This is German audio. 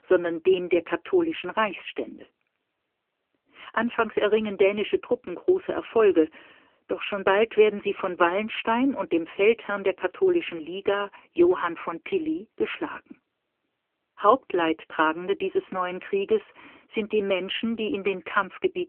sondern dem der Katholischen Reichsstände. Anfangs erringen dänische Truppen große Erfolge, doch schon bald werden sie von Wallenstein und dem Feldherrn der Katholischen Liga, Johann von Tilly, geschlagen. Hauptleidtragende dieses neuen Krieges sind die Menschen, die in den